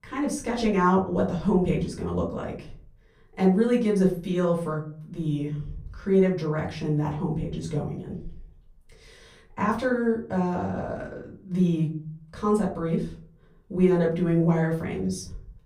kind of sketching out what the homepage is going to look like and really gives a feel for the creative direction that homepage is going in. After uh, the concept brief, we end up doing wireframes.